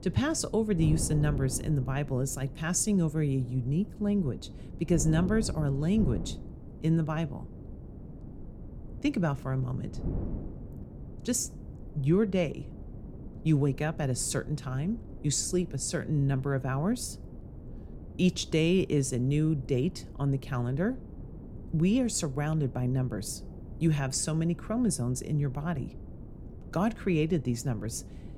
To pass over the use of numbers in the Bible is like passing over a unique language because numbers are a language in the Bible. Think about for a moment just your day. You wake up at a certain time, you sleep a certain number of hours. Each day is a new date on the calendar. We are surrounded by numbers. You have so many chromosomes in your body, God created these numbers.